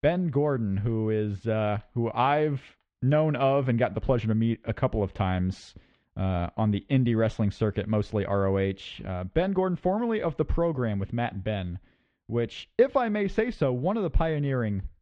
ben gordon who is uh who i've Known of and got the pleasure to meet a couple of times uh, on the indie wrestling circuit, mostly ROH. Uh, ben Gordon, formerly of the program with Matt Ben, which, if I may say so, one of the pioneering